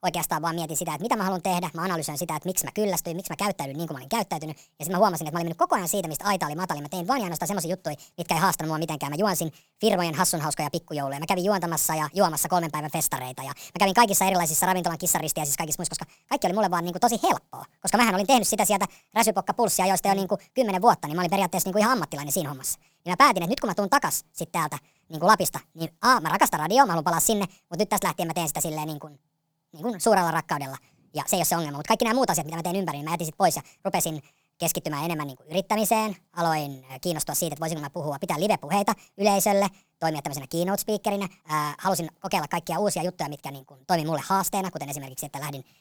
oikeastaan vaan mietin sitä, että mitä mä haluan tehdä, mä analysoin sitä, että miksi mä kyllästyin, miksi mä käyttäydyn niin kuin mä olin käyttäytynyt, ja sit mä huomasin, että mä olin mennyt koko ajan siitä, mistä aita oli matalin. Mä tein vain ja ainoastaan semmoisia juttuja, mitkä ei haastanut mua mitenkään. Mä juonsin firmojen hassunhauskoja pikkujouluja. Mä kävin juontamassa ja juomassa kolmen päivän festareita. Ja mä kävin kaikissa erilaisissa ravintolan kissaristiä ja siis kaikissa muissa, koska kaikki oli mulle vaan niinku tosi helppoa. Koska mähän olin tehnyt sitä sieltä räsypokkapulssia, joista jo kymmenen niinku vuotta, niin mä olin periaatteessa kuin niinku ihan ammattilainen siinä hommassa niin mä päätin, että nyt kun mä tuun takas sit täältä niin kuin Lapista, niin a, mä rakastan radioa, mä haluan palaa sinne, mutta nyt tästä lähtien mä teen sitä silleen niin, kuin, niin kuin suurella rakkaudella. Ja se ei ole se ongelma, mutta kaikki nämä muut asiat, mitä mä tein ympäri, niin mä jätin sit pois ja rupesin keskittymään enemmän niin kuin yrittämiseen. Aloin kiinnostua siitä, että voisinko mä puhua, pitää live-puheita yleisölle, toimia tämmöisenä keynote-speakerinä, halusin kokeilla kaikkia uusia juttuja, mitkä niin kuin, toimi mulle haasteena, kuten esimerkiksi, että lähdin,